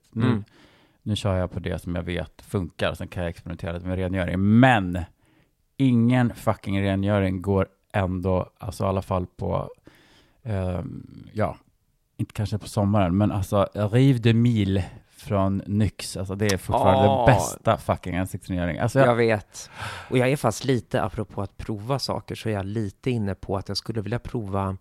Mm. Nu, nu kör jag på det som jag vet funkar, och sen kan jag experimentera lite med rengöring. Men ingen fucking rengöring går ändå, alltså i alla fall på, um, ja, inte kanske på sommaren, men alltså Rivd de mil från NYX, alltså det är fortfarande oh, bästa fucking ansiktsrengöring. Alltså jag, jag vet. Och jag är fast lite, apropå att prova saker, så är jag lite inne på att jag skulle vilja prova